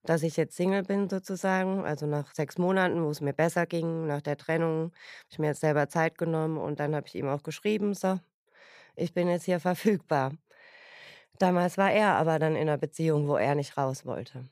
dass ich jetzt single bin sozusagen. Also nach sechs Monaten, wo es mir besser ging, nach der Trennung, habe ich mir jetzt selber Zeit genommen und dann habe ich ihm auch geschrieben, so, ich bin jetzt hier verfügbar. Damals war er aber dann in einer Beziehung, wo er nicht raus wollte.